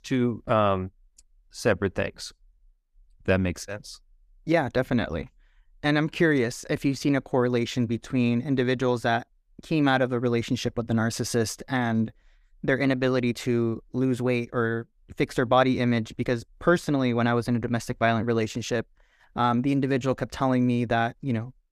two um separate things that makes sense, yeah, definitely. And I'm curious if you've seen a correlation between individuals that came out of a relationship with the narcissist and their inability to lose weight or fix their body image. Because personally, when I was in a domestic violent relationship, um, the individual kept telling me that, you know,